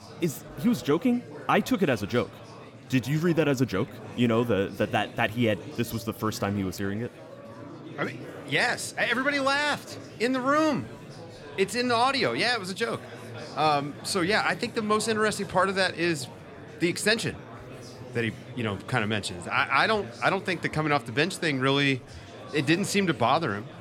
is he was joking i took it as a joke did you read that as a joke? You know, the that that that he had this was the first time he was hearing it? I mean yes. Everybody laughed in the room. It's in the audio. Yeah, it was a joke. Um so yeah, I think the most interesting part of that is the extension that he, you know, kind of mentions. I, I don't I don't think the coming off the bench thing really it didn't seem to bother him,